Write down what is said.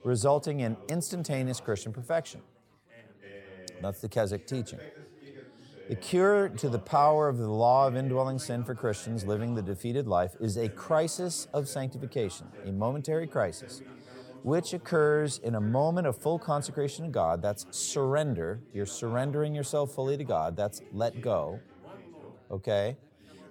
resulting in instantaneous Christian perfection. And that's the Keswick teaching. The cure to the power of the law of indwelling sin for Christians living the defeated life is a crisis of sanctification, a momentary crisis. Which occurs in a moment of full consecration to God, that's surrender. You're surrendering yourself fully to God, that's let go. Okay?